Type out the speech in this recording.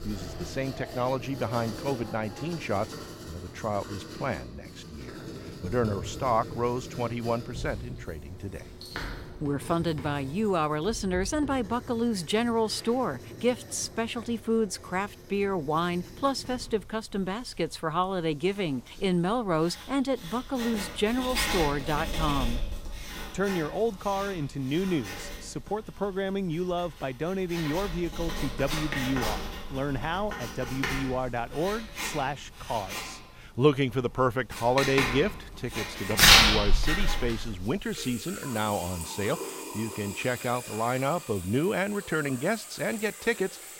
uses the same technology behind COVID 19 shots. Another trial is planned next year. Moderna stock rose 21% in trading today. We're funded by you, our listeners, and by Buckaloo's General Store. Gifts, specialty foods, craft beer, wine, plus festive custom baskets for holiday giving in Melrose and at Buckaloo'sGeneralStore.com. Turn your old car into new news. Support the programming you love by donating your vehicle to WBUR. Learn how at wbur.org/cars. Looking for the perfect holiday gift? Tickets to WBUR's City Spaces winter season are now on sale. You can check out the lineup of new and returning guests and get tickets